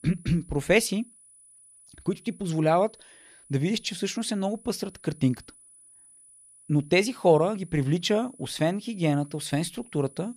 професии, които ти позволяват да видиш, че всъщност е много пъстрата картинката. Но тези хора ги привлича, освен хигиената, освен структурата,